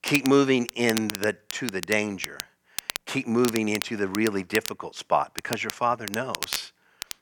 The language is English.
keep moving in the to the danger keep moving into the really difficult spot because your father knows